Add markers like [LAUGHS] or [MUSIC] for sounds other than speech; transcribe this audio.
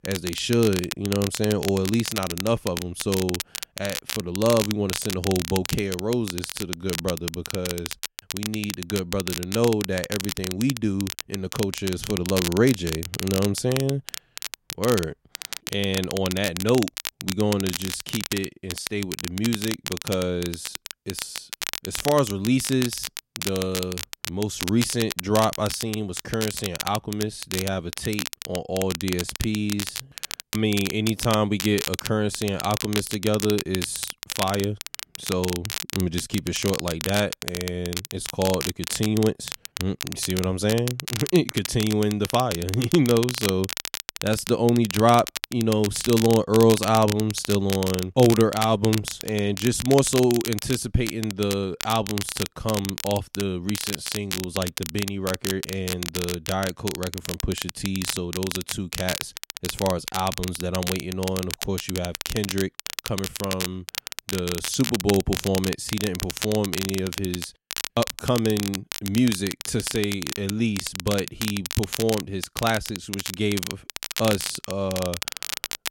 as they should, you know what I'm saying, or at least not enough of them. So at for the love, we want to send a whole bouquet of roses to the good brother because we need the good brother to know that everything we do in the culture is for the love of Ray J. You know what I'm saying? Word. And on that note, we're going to just keep it and stay with the music because it's. As far as releases, the most recent drop I seen was Currency and Alchemist. They have a tape on all DSPs. I mean, anytime we get a Currency and Alchemist together, is fire. So let me just keep it short like that, and it's called the Continuance. You see what I'm saying? [LAUGHS] Continuing the fire, you know. So that's the only drop you know still on Earl's albums still on older albums and just more so anticipating the albums to come off the recent singles like the Benny record and the Diet Coke record from Pusha T so those are two cats as far as albums that I'm waiting on of course you have Kendrick coming from the Super Bowl performance he didn't perform any of his upcoming music to say at least but he performed his classics which gave us uh